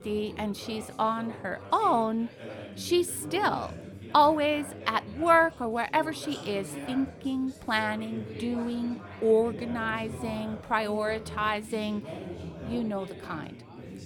and she's on her own she's still Always at work or wherever she is, thinking, planning, doing, organizing, prioritizing, you know the kind.